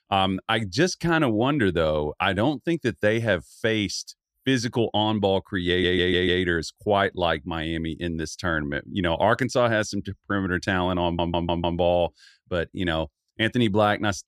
I just kind of wonder, though, I don't think that they have faced physical on-ball creators quite like Miami in this tournament. You know, Arkansas has some perimeter talent on ball, but you know. Anthony Black, not,